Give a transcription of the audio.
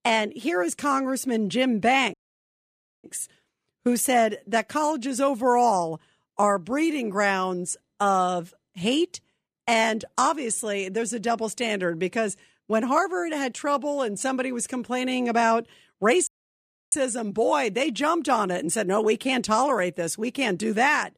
and here is congressman jim banks who said that colleges overall are breeding grounds of hate and obviously there's a double standard because when Harvard had trouble and somebody was complaining about racism, boy, they jumped on it and said, No, we can't tolerate this. We can't do that.